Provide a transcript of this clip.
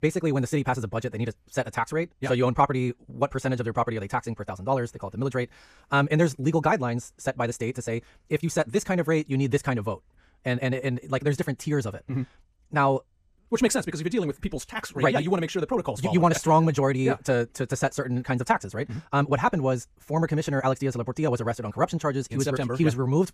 basically when the city passes a budget they need to set a tax rate yeah. so you own property what percentage of their property are they taxing per thousand dollars they call it the millage rate um, and there's legal guidelines set by the state to say if you set this kind of rate you need this kind of vote. And, and and like, there's different tiers of it mm-hmm. now, which makes sense because if you're dealing with people's tax rate, right, yeah, you, you want to make sure the protocols. You you want a strong majority yeah. to, to to set certain kinds of taxes, right? Mm-hmm. Um, what happened was former commissioner Alex Diaz de la Portilla was arrested on corruption charges. In he was September, re- he, yeah. he was removed